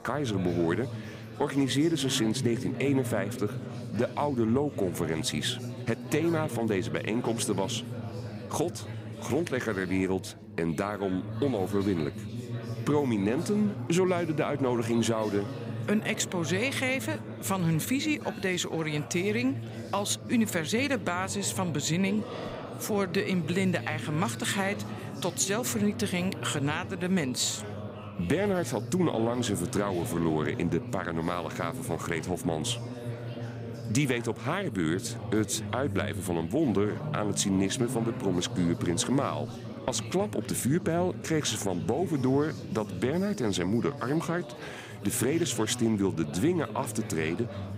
Keizer behoorden organiseerden ze sinds 1951 de Oude Loo-conferenties. Het thema van deze bijeenkomsten was... God, grondlegger der wereld en daarom onoverwinnelijk. Prominenten, zo luidde de uitnodiging, zouden... een exposé geven van hun visie op deze oriëntering... als universele basis van bezinning voor de in blinde eigenmachtigheid... tot zelfvernietiging genaderde mens. Bernhard had toen al lang zijn vertrouwen verloren in de paranormale gaven van Greet Hofmans. Die weet op haar beurt het uitblijven van een wonder aan het cynisme van de promiscue Prins Gemaal. Als klap op de vuurpijl kregen ze van boven door dat Bernhard en zijn moeder Armgaard de vredesvorstin wilden dwingen af te treden